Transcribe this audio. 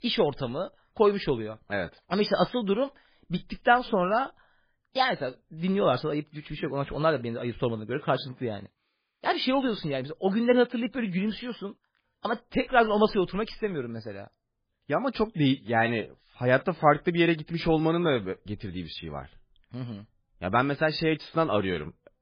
iş ortamı koymuş oluyor. Evet. Ama işte asıl durum bittikten sonra yani mesela dinliyorlarsa da ayıp bir şey yok. Onlar da, onlar da beni ayıp sormadığına göre karşılıklı yani. Yani bir şey oluyorsun yani mesela o günleri hatırlayıp böyle gülümsüyorsun. Ama tekrar o masaya oturmak istemiyorum mesela. Ya ama çok değil yani hayatta farklı bir yere gitmiş olmanın da getirdiği bir şey var. Hı hı. Ya ben mesela şey açısından arıyorum